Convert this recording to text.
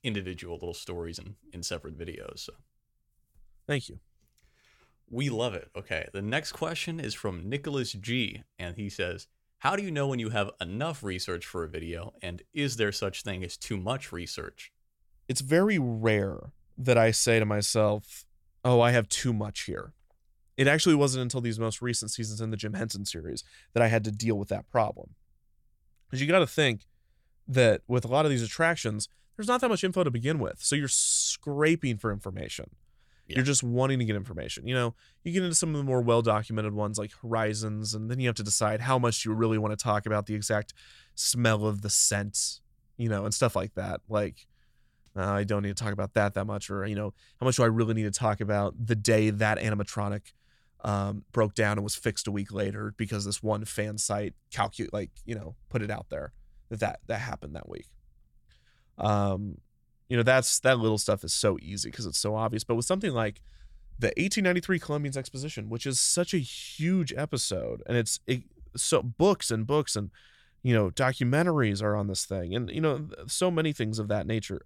individual little stories in, in separate videos so thank you we love it okay the next question is from nicholas g and he says how do you know when you have enough research for a video and is there such thing as too much research? It's very rare that I say to myself, "Oh, I have too much here." It actually wasn't until these most recent seasons in the Jim Henson series that I had to deal with that problem. Cuz you got to think that with a lot of these attractions, there's not that much info to begin with. So you're scraping for information you're just wanting to get information you know you get into some of the more well documented ones like horizons and then you have to decide how much you really want to talk about the exact smell of the scent you know and stuff like that like uh, i don't need to talk about that that much or you know how much do i really need to talk about the day that animatronic um, broke down and was fixed a week later because this one fan site calculate like you know put it out there that that that happened that week um you know that's that little stuff is so easy because it's so obvious but with something like the 1893 columbians exposition which is such a huge episode and it's it, so books and books and you know documentaries are on this thing and you know so many things of that nature